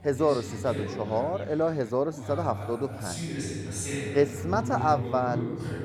ال 1375 قسمت اول